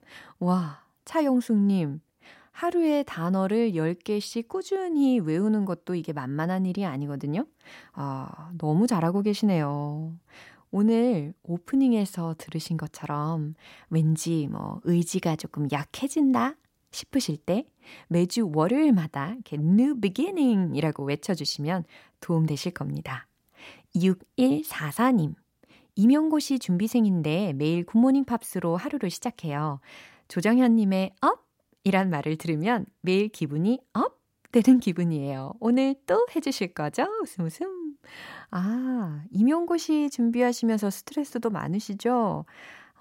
와, 차영숙님. 하루에 단어를 10개씩 꾸준히 외우는 것도 이게 만만한 일이 아니거든요. 아, 너무 잘하고 계시네요. 오늘 오프닝에서 들으신 것처럼 왠지 뭐 의지가 조금 약해진다 싶으실 때 매주 월요일마다 이렇게 New Beginning 이라고 외쳐주시면 도움 되실 겁니다. 6144님. 임용고시 준비생인데 매일 굿모닝팝스로 하루를 시작해요. 조정현님의 업! 이란 말을 들으면 매일 기분이 업! 되는 기분이에요. 오늘 또 해주실 거죠? 웃음 웃음 아 임용고시 준비하시면서 스트레스도 많으시죠?